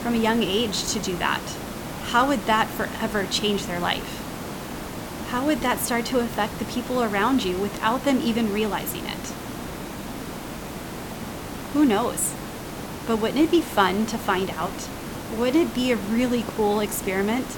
from a young age to do that? How would that forever change their life? How would that start to affect the people around you without them even realizing it? Who knows? But wouldn't it be fun to find out? Wouldn't it be a really cool experiment?